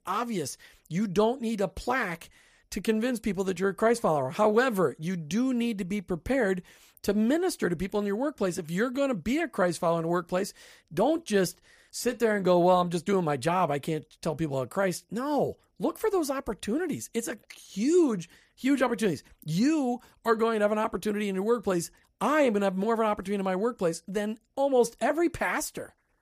obvious. You don't need a plaque. To convince people that you're a Christ follower. However, you do need to be prepared to minister to people in your workplace. If you're going to be a Christ follower in a workplace, don't just sit there and go, Well, I'm just doing my job. I can't tell people about Christ. No, look for those opportunities. It's a huge, huge opportunity. You are going to have an opportunity in your workplace. I am going to have more of an opportunity in my workplace than almost every pastor.